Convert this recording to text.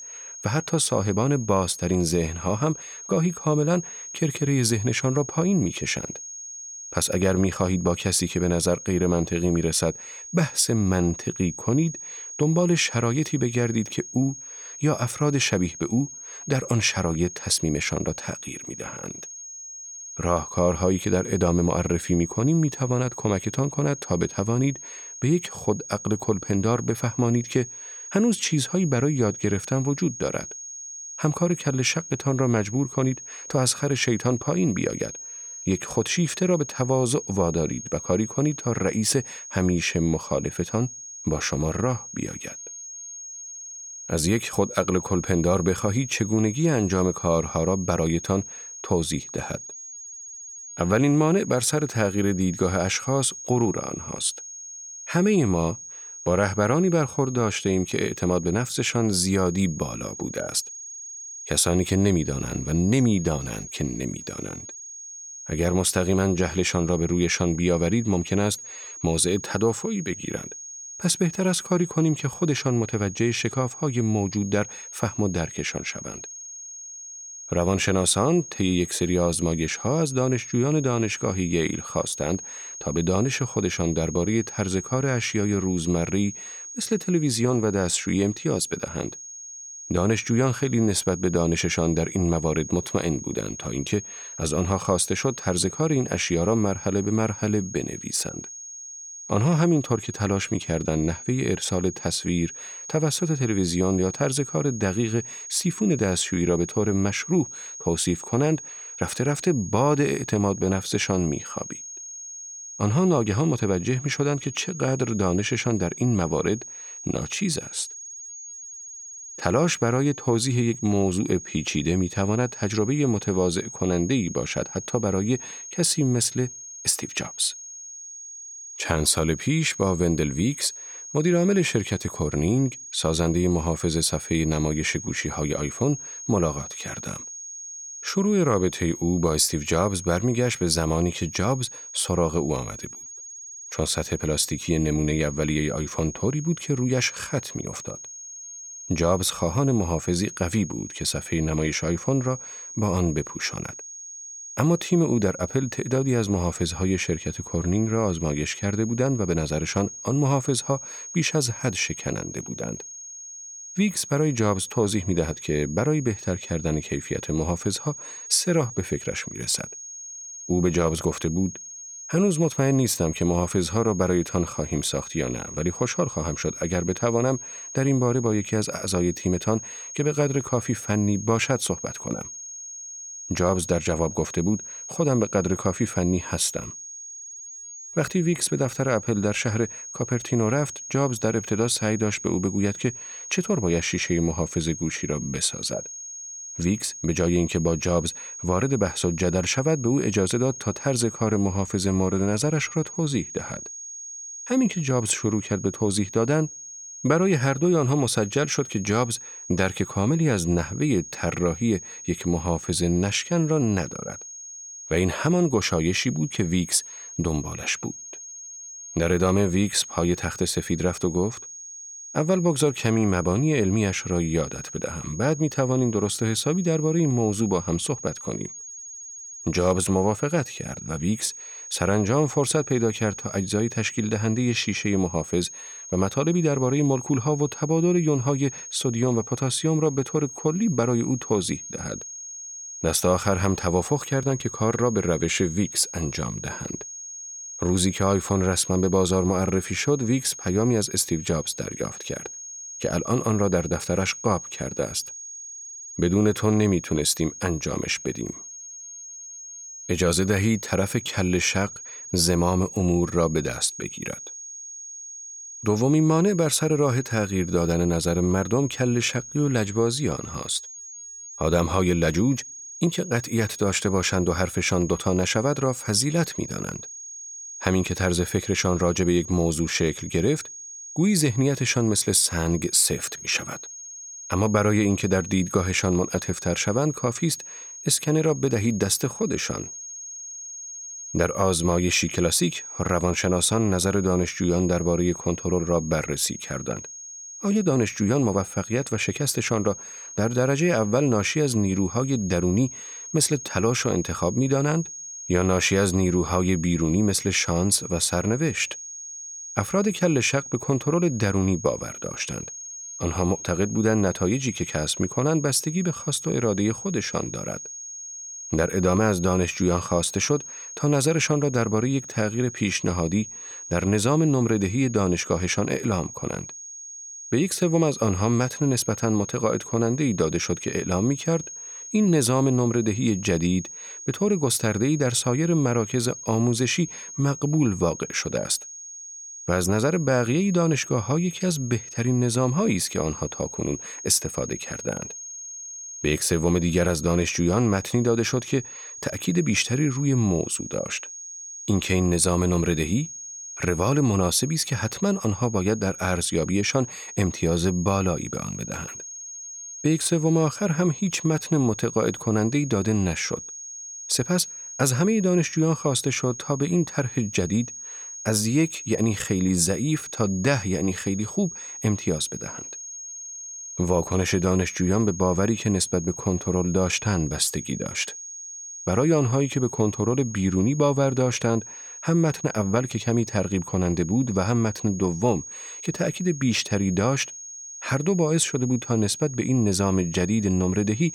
و حتی صاحبان بازترین ذهنها هم گاهی کاملا کرکره ذهنشان را پایین میکشند پس اگر میخواهید با کسی که به نظر غیر منطقی میرسد بحث منطقی کنید دنبال شرایطی بگردید که او یا افراد شبیه به او در آن شرایط تصمیمشان را تغییر میدهند. راهکارهایی که در ادامه معرفی میکنیم میتواند کمکتان کند تا بتوانید به یک خود کلپندار بفهمانید که هنوز چیزهایی برای یاد گرفتن وجود دارد. همکار کل شقتان را مجبور کنید تا از خر شیطان پایین بیاید یک خودشیفته را به تواضع وادارید و کاری کنید تا رئیس همیشه مخالفتان با شما راه بیاید. از یک خود عقل کلپندار بخواهید چگونگی انجام کارها را برایتان توضیح دهد. اولین مانع بر سر تغییر دیدگاه اشخاص غرور آنهاست. همه ما با رهبرانی برخورد داشته ایم که اعتماد به نفسشان زیادی بالا بوده است. کسانی که دانند و دانند که دانند. اگر مستقیما جهلشان را به رویشان بیاورید ممکن است موضع تدافعی بگیرند پس بهتر از کاری کنیم که خودشان متوجه شکافهای موجود در فهم و درکشان شوند روانشناسان طی یک سری آزمایش ها از دانشجویان دانشگاهی ییل خواستند تا به دانش خودشان درباره طرز کار اشیای روزمره مثل تلویزیون و دستشویی امتیاز بدهند دانشجویان خیلی نسبت به دانششان در این موارد مطمئن بودند تا اینکه از آنها خواسته شد طرز کار این اشیاء را مرحله به مرحله بنویسند آنها همین طور که تلاش می‌کردند نحوه ارسال تصویر توسط تلویزیون یا طرز کار دقیق سیفون دستشویی را به طور مشروع توصیف کنند رفته رفته باد اعتماد به نفسشان می‌خوابید آنها ناگهان متوجه می‌شدند که چقدر دانششان در این موارد ناچیز است تلاش برای توضیح یک موضوع پیچیده میتواند تواند تجربه متواضع کننده ای باشد حتی برای کسی مثل استیو جابز چند سال پیش با وندل ویکس مدیر عمل شرکت کورنینگ سازنده محافظ صفحه نمایش گوشی های آیفون ملاقات کردم شروع رابطه او با استیو جابز برمیگشت به زمانی که جابز سراغ او آمده بود چون سطح پلاستیکی نمونه اولیه ای آیفون طوری بود که رویش خط می افتاد جابز خواهان محافظی قوی بود که صفحه نمایش آیفون را با آن بپوشاند. اما تیم او در اپل تعدادی از محافظهای شرکت کورنینگ را آزمایش کرده بودند و به نظرشان آن محافظها بیش از حد شکننده بودند. ویکس برای جابز توضیح می دهد که برای بهتر کردن کیفیت محافظها سراح به فکرش می رسد. او به جابز گفته بود هنوز مطمئن نیستم که محافظها را برای تان خواهیم ساخت یا نه ولی خوشحال خواهم شد اگر بتوانم در این باره با یکی از اعضای تیمتان که به قدر کافی فنی باشد صحبت کنم. جابز در جواب گفته بود خودم به قدر کافی فنی هستم. وقتی ویکس به دفتر اپل در شهر کاپرتینو رفت جابز در ابتدا سعی داشت به او بگوید که چطور باید شیشه محافظ گوشی را بسازد. ویکس به جای اینکه با جابز وارد بحث و جدل شود به او اجازه داد تا طرز کار محافظ مورد نظرش را توضیح دهد همین که جابز شروع کرد به توضیح دادن برای هر دوی آنها مسجل شد که جابز درک کاملی از نحوه طراحی یک محافظ نشکن را ندارد و این همان گشایشی بود که ویکس دنبالش بود در ادامه ویکس پای تخت سفید رفت و گفت اول بگذار کمی مبانی علمی اش را یادت بدهم بعد می توانیم درست حسابی درباره این موضوع با هم صحبت کنیم جابز موافقت کرد و ویکس سرانجام فرصت پیدا کرد تا اجزای تشکیل دهنده شیشه محافظ و مطالبی درباره مولکول و تبادل یونهای سودیوم و پتاسیم را به طور کلی برای او توضیح دهد دست آخر هم توافق کردند که کار را به روش ویکس انجام دهند روزی که آیفون رسما به بازار معرفی شد، ویکس پیامی از استیو جابز دریافت کرد که الان آن را در دفترش قاب کرده است. بدون تو نمیتونستیم انجامش بدیم. اجازه دهی طرف کل شق زمام امور را به دست بگیرد. دومی مانع بر سر راه تغییر دادن نظر مردم کل شقی و لجبازی آنهاست. آدم های لجوج اینکه قطعیت داشته باشند و حرفشان دوتا نشود را فضیلت میدانند. همین که طرز فکرشان راجع به یک موضوع شکل گرفت، گویی ذهنیتشان مثل سنگ سفت می شود. اما برای اینکه در دیدگاهشان منعطفتر شوند کافی است اسکنه را بدهید دست خودشان. در آزمایشی کلاسیک روانشناسان نظر دانشجویان درباره کنترل را بررسی کردند. آیا دانشجویان موفقیت و شکستشان را در درجه اول ناشی از نیروهای درونی مثل تلاش و انتخاب می دانند؟ یا ناشی از نیروهای بیرونی مثل شانس و سرنوشت. افراد کل شق به کنترل درونی باور داشتند. آنها معتقد بودند نتایجی که کسب می کنند بستگی به خواست و اراده خودشان دارد. در ادامه از دانشجویان خواسته شد تا نظرشان را درباره یک تغییر پیشنهادی در نظام نمردهی دانشگاهشان اعلام کنند. به یک سوم از آنها متن نسبتاً متقاعد کننده ای داده شد که اعلام می کرد این نظام نمردهی جدید به طور گستردهی در سایر مراکز آموزشی مقبول واقع شده است و از نظر بقیه دانشگاه ها یکی از بهترین نظام هایی است که آنها تا کنون استفاده کردند. به یک سوم دیگر از دانشجویان متنی داده شد که تأکید بیشتری روی موضوع داشت. اینکه این نظام نمردهی روال مناسبی است که حتما آنها باید در ارزیابیشان امتیاز بالایی به آن بدهند. به یک سوم آخر هم هیچ متن متقاعد کننده ای داده نشد. سپس از همه دانشجویان خواسته شد تا به این طرح جدید از یک یعنی خیلی ضعیف تا ده یعنی خیلی خوب امتیاز بدهند. واکنش دانشجویان به باوری که نسبت به کنترل داشتند بستگی داشت. برای آنهایی که به کنترل بیرونی باور داشتند، هم متن اول که کمی ترغیب کننده بود و هم متن دوم که تأکید بیشتری داشت هر دو باعث شده بود تا نسبت به این نظام جدید نمردهی